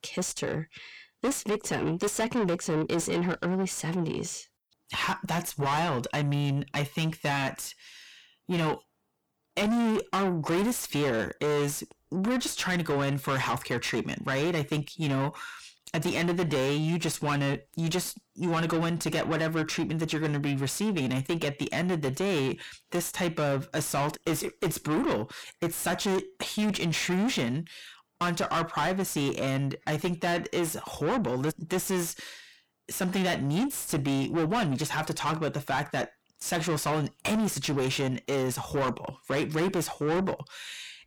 kissed her. This victim, the second victim, is in her early seventies. That's wild. I mean, I think that you know, any our greatest fear is we're just trying to go in for a healthcare treatment, right? I think, you know, at the end of the day, you just want to you just you want to go in to get whatever treatment that you're going to be receiving. And I think at the end of the day, this type of assault is it's brutal. It's such a huge intrusion onto our privacy and I think that is horrible. This, this is something that needs to be well, one, we just have to talk about the fact that sexual assault in any situation is horrible, right? Rape is horrible.